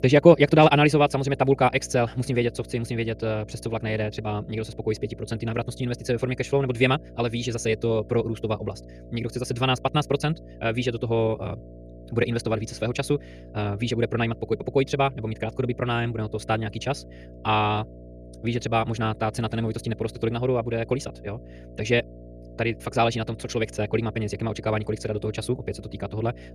Takže jako, jak to dále analyzovat, samozřejmě tabulka Excel, musím vědět, co chci, musím vědět, přes co vlak nejede, třeba někdo se spokojí s 5% návratností investice ve formě cash flow, nebo dvěma, ale ví, že zase je to pro růstová oblast. Někdo chce zase 12-15%, ví, že do toho bude investovat více svého času, ví, že bude pronajímat pokoj po pokoji třeba, nebo mít krátkodobý pronájem, bude ho to stát nějaký čas. A ví, že třeba možná ta cena té nemovitosti neporoste tolik nahoru a bude kolísat. Jo? Takže tady fakt záleží na tom, co člověk chce, kolik má peněz, jaké má očekávání, kolik chce dát do toho času, opět se to týká tohohle.